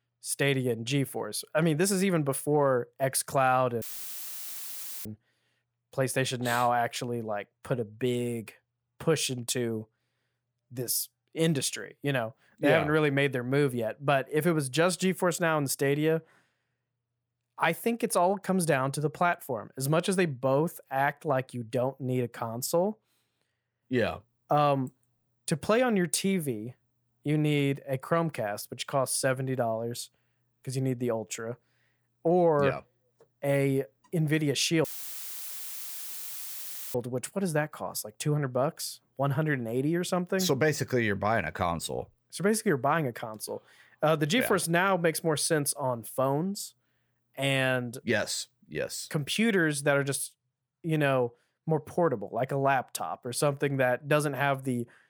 Stadia and GeForce. I mean, this is even before XCloud and PlayStation Now actually like put a big push into this industry. You know, they yeah. haven't really made their move yet. But if it was just GeForce Now and Stadia. I think it's all comes down to the platform. As much as they both act like you don't need a console, yeah, um, to play on your TV, you need a Chromecast, which costs seventy dollars because you need the Ultra, or yeah. a Nvidia Shield, which what does that cost? Like two hundred bucks, one hundred and eighty or something. So basically, you're buying a console. So basically, you're buying a console. Uh, the GeForce yeah. now makes more sense on phones, and yes yes computers that are just you know more portable like a laptop or something that doesn't have the